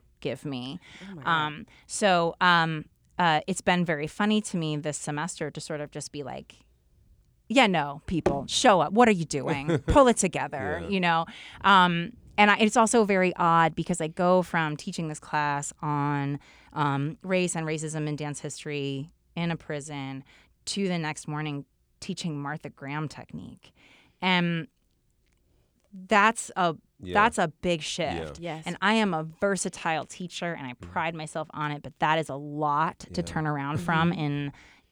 give me oh um, so um uh, it's been very funny to me this semester to sort of just be like, yeah, no, people show up, what are you doing? Pull it together, yeah. you know um and I, it's also very odd because I go from teaching this class on um, race and racism in dance history in a prison to the next morning teaching Martha Graham technique, and that's a yeah. that's a big shift. Yeah. Yes. and I am a versatile teacher, and I pride mm-hmm. myself on it. But that is a lot to yeah. turn around mm-hmm. from, in